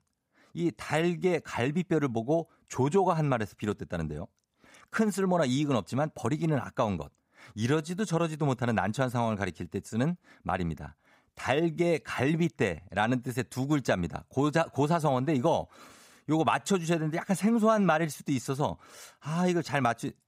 이 달걀 갈비뼈를 보고 조조가 한 말에서 비롯됐다는데요. 큰 쓸모나 이익은 없지만 버리기는 아까운 것. 이러지도 저러지도 못하는 난처한 상황을 가리킬 때 쓰는 말입니다. 달개, 갈비떼 라는 뜻의 두 글자입니다. 고사, 성어인데 이거, 이거 맞춰주셔야 되는데, 약간 생소한 말일 수도 있어서, 아, 이걸잘 맞추,